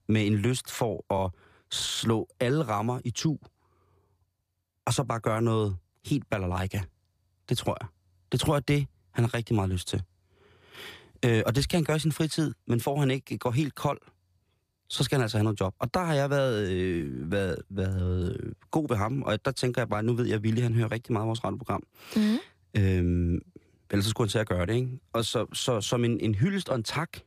med en lyst for at slå alle rammer i tu, og så bare gøre noget helt balalaika. Det tror jeg. Det tror jeg, det han har rigtig meget lyst til. Øh, og det skal han gøre i sin fritid, men for at han ikke går helt kold, så skal han altså have noget job. Og der har jeg været, øh, været, været god ved ham, og der tænker jeg bare, nu ved jeg, at han hører rigtig meget af vores randeprogram. Mm-hmm. Øh, ellers skulle han til at gøre det, ikke? Og som så, så, så en en hyldest og en tak